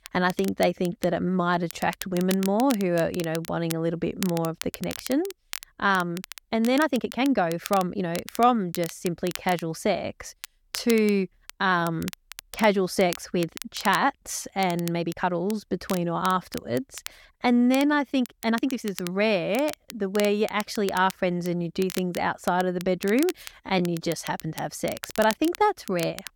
And I think they think that it might attract women more who are, you know, wanting a little bit more of the connection. Um, and then I think it can go from, you know, from just simply casual sex to um casual sex with chats and maybe cuddles between or afterwards and then i think and i think this is rare the where you actually are friends and you do things outside of the bedroom and you just happen to have sex but i think that's rare